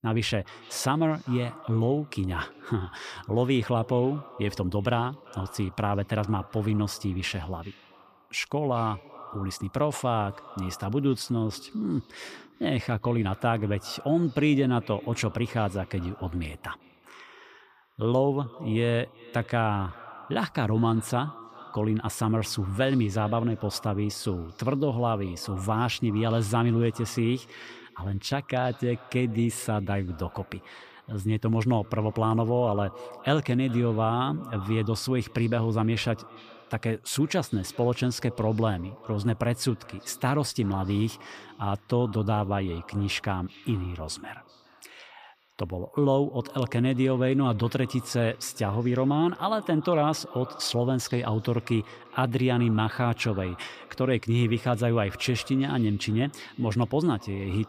Navyše, Summer je lovkyňa. Loví chlapov, je v tom dobrá, hoci práve teraz má povinnosti vyše hlavy. Škola, úlisný profák, neistá budúcnosť, hm, nechá kolina tak, veď on príde na to, o čo prichádza, keď ju odmieta. Love je taká ľahká romanca, Colin a Summer sú veľmi zábavné postavy, sú tvrdohlaví, sú vášniví, ale zamilujete si ich a len čakáte, kedy sa dajú dokopy. Znie to možno prvoplánovo, ale El Kennedyová vie do svojich príbehov zamiešať také súčasné spoločenské problémy, rôzne predsudky, starosti mladých a to dodáva jej knižkám iný rozmer. To bol Low od El Kennedyovej, no a do tretice vzťahový román, ale tento raz od slovenskej autorky Adriany Macháčovej, ktorej knihy vychádzajú aj v češtine a nemčine. Možno poznáte jej